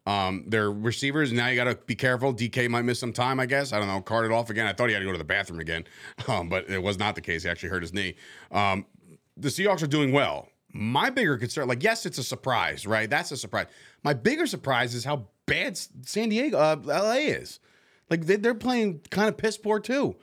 Um, Their receivers now you got to be careful. DK might miss some time. I guess I don't know. Carded off again. I thought he had to go to the bathroom again, um, but it was not the case. He actually hurt his knee. Um, the Seahawks are doing well. My bigger concern, like yes, it's a surprise, right? That's a surprise. My bigger surprise is how bad San Diego, uh, LA, is. Like they, they're playing kind of piss poor too.